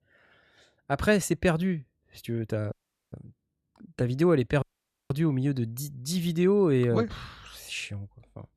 après c'est perdu si tu ta ta vidéo elle est perdue au milieu de d- dix vidéos et euh, ouais. pff, c'est chiant quoi. Et,